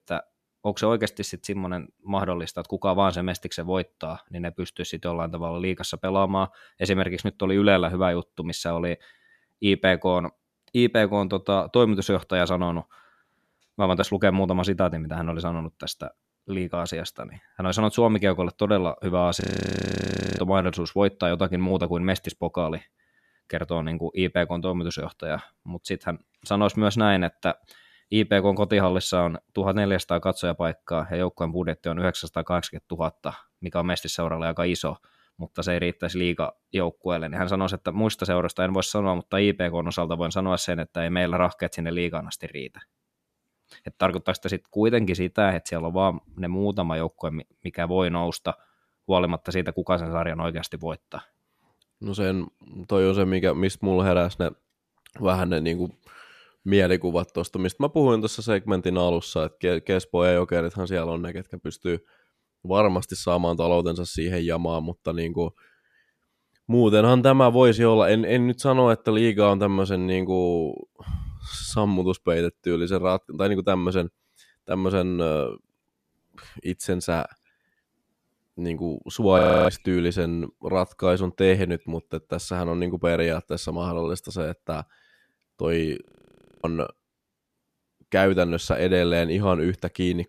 onko se oikeasti sitten semmoinen mahdollista, että kuka vaan se mestiksen voittaa, niin ne pystyisi sitten jollain tavalla liikassa pelaamaan. Esimerkiksi nyt oli Ylellä hyvä juttu, missä oli IPK on, IPK on tota, toimitusjohtaja sanonut, mä voin tässä lukea muutama sitaatin, mitä hän oli sanonut tästä liika-asiasta. Niin hän oli sanonut, että suomi todella hyvä asia. aito mahdollisuus voittaa jotakin muuta kuin mestispokaali, kertoo niin kuin IPK on toimitusjohtaja. Mutta sitten hän sanoisi myös näin, että IPK on kotihallissa on 1400 katsojapaikkaa ja joukkojen budjetti on 980 000, mikä on mestisseuralle aika iso, mutta se ei riittäisi liikaa joukkueelle. Niin hän sanoi, että muista seurasta en voi sanoa, mutta IPK on osalta voin sanoa sen, että ei meillä rahkeet sinne liigaan asti riitä. Tarkoittaako sitten sit kuitenkin sitä, että siellä on vain ne muutama joukkue, mikä voi nousta huolimatta siitä, kuka sen sarjan oikeasti voittaa. No sen, toi on se, mikä, mistä mulla heräsi ne, vähän ne niin kuin mielikuvat tuosta, mistä mä puhuin tuossa segmentin alussa, että Kespo ja Jokerithan siellä on ne, ketkä pystyy varmasti saamaan taloutensa siihen jamaan, mutta niinku, muutenhan tämä voisi olla, en, en nyt sano, että liiga on tämmöisen niinku, sammutuspeite ratkaisun, tai niinku tämmöisen itsensä niinku, suojaamistyylisen ratkaisun tehnyt, mutta tässähän on niinku periaatteessa mahdollista se, että Toi on käytännössä edelleen ihan yhtä kiinni